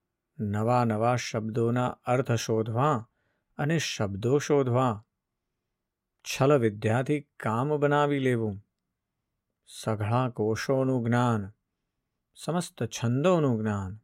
नवा नवा शब्दों अर्थ शोधवा शब्दों शोधवा छलविद्या काम बना ले सघढ़ा कोषों ज्ञान समस्त छंदों ज्ञान